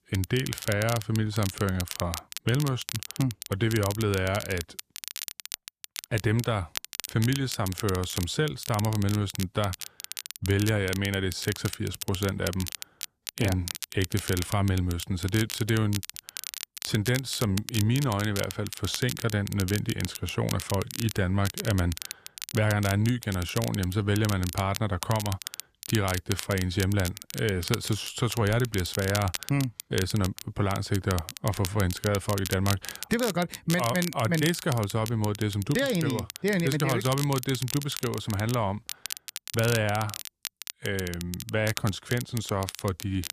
en del færre familiesamføringer fra Mellemøsten. Hmm. Og det, vi oplevede, er, at at dem, der familiesamfører, som selv stammer fra Mellemøsten, der vælger, jeg mener, det er 86 procent af dem, ja. en ægtefælle fra Mellemøsten. Så det, så det er jo en tendens, som i mine øjne i hvert fald forsinker den nødvendige integration af folk i Danmark, at man hver gang der er en ny generation, jamen, så vælger man en partner, der kommer, direkte fra ens hjemland, så, så, så tror jeg, det bliver sværere hmm. sådan at, på sigt at få forhindret folk i Danmark. Det ved jeg godt, men og, men, og men... det skal holde sig op imod det, som du det er beskriver. Er det, det skal holde er... op imod det, som du beskriver, som handler om hvad er øh, hvad er konsekvensen så for de